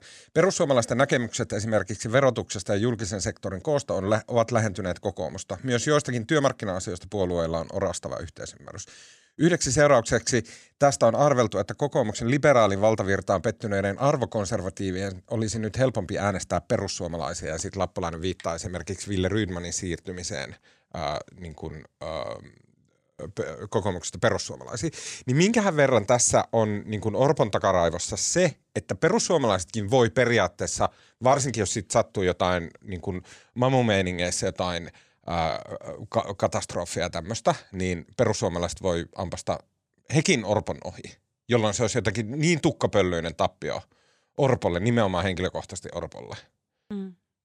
Perussuomalaisten näkemykset esimerkiksi verotuksesta ja julkisen sektorin koosta ovat lähentyneet kokoomusta. Myös joistakin työmarkkina-asioista puolueilla on orastava yhteisymmärrys. Yhdeksi seuraukseksi tästä on arveltu, että kokoomuksen liberaalin valtavirtaan pettyneiden arvokonservatiivien olisi nyt helpompi äänestää perussuomalaisia ja sitten Lappalainen viittaa esimerkiksi Ville Rydmanin siirtymiseen äh, niin kun, äh, p- kokoomuksesta perussuomalaisiin. Niin minkähän verran tässä on niin orpontakaraivossa se, että perussuomalaisetkin voi periaatteessa, varsinkin jos sitten sattuu jotain niin mamumeiningeissä jotain, katastrofia tämmöistä, niin perussuomalaiset voi ampasta hekin orpon ohi, jolloin se olisi jotenkin niin tukkapöllöinen tappio Orpolle, nimenomaan henkilökohtaisesti Orpolle. Mm.